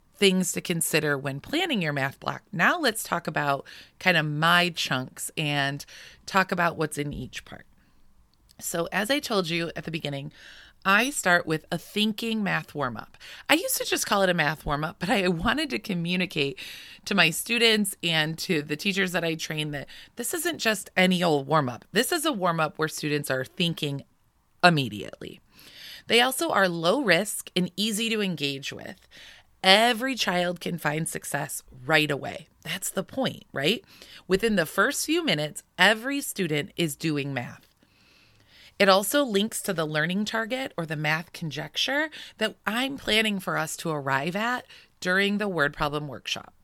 things to consider when planning your math block. Now let's talk about kind of my chunks and talk about what's in each part. So as I told you at the beginning, I start with a thinking math warm-up. I used to just call it a math warm-up, but I wanted to communicate to my students and to the teachers that I train that this isn't just any old warm-up. This is a warm-up where students are thinking immediately. They also are low risk and easy to engage with. Every child can find success right away. That's the point, right? Within the first few minutes, every student is doing math. It also links to the learning target or the math conjecture that I'm planning for us to arrive at during the word problem workshop.